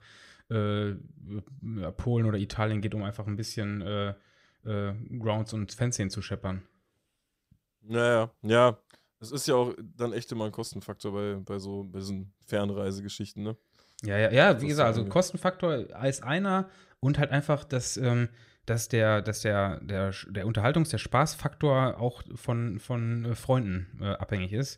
äh, Polen oder Italien geht, um einfach ein bisschen äh, äh, Grounds und Fanssehen zu scheppern. Naja, ja. Es ist ja auch dann echt immer ein Kostenfaktor bei, bei so, bei so Fernreisegeschichten, ne? Ja, ja, ja, das wie gesagt, so also irgendwie. Kostenfaktor als einer und halt einfach das, ähm, dass der, dass der, der, der, Unterhaltungs-, der spaßfaktor auch von, von Freunden äh, abhängig ist.